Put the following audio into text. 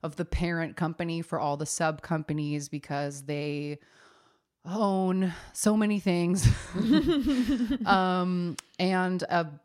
of the parent company for all the sub companies because they own so many things um and a,